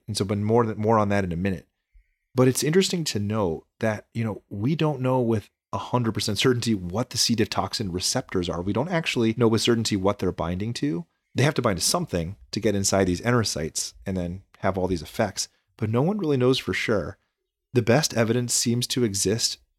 And so, but more than, more on that in a minute. But it's interesting to note that you know we don't know with hundred percent certainty what the C diff toxin receptors are. We don't actually know with certainty what they're binding to. They have to bind to something to get inside these enterocytes and then have all these effects. But no one really knows for sure. The best evidence seems to exist